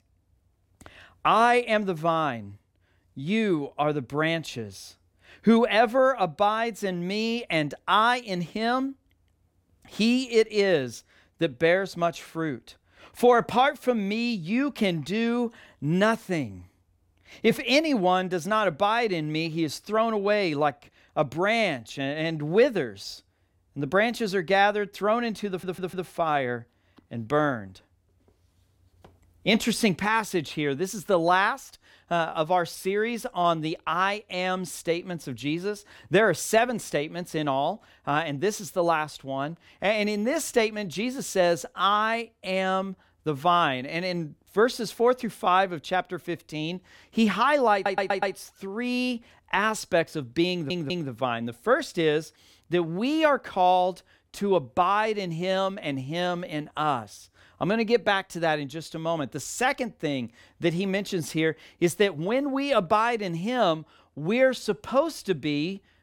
I am the vine, you are the branches. Whoever abides in me and I in him, he it is that bears much fruit. For apart from me, you can do nothing. If anyone does not abide in me, he is thrown away like a branch and, and withers. And the branches are gathered, thrown into the fire, and burned. Interesting passage here. This is the last uh, of our series on the I am statements of Jesus. There are seven statements in all, uh, and this is the last one. And in this statement, Jesus says, I am the vine. And in verses four through five of chapter 15, he highlights three aspects of being the vine. The first is that we are called to abide in him and him in us. I'm going to get back to that in just a moment. The second thing that he mentions here is that when we abide in him, we're supposed to be,